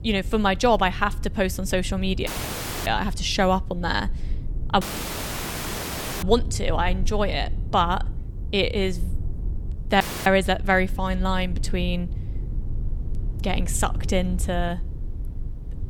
you know, for my job I have to post on social media. I have to show up on there. I want to, I enjoy it, but it is there is that very fine line between getting sucked into